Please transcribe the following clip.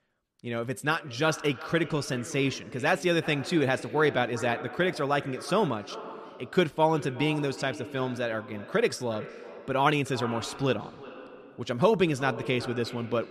you know if it's not just a critical sensation because that's the other thing too it has to worry about is that the critics are liking it so much it could fall into being those types of films that are again critics love but audiences are more split on which i'm hoping is not the case with this one but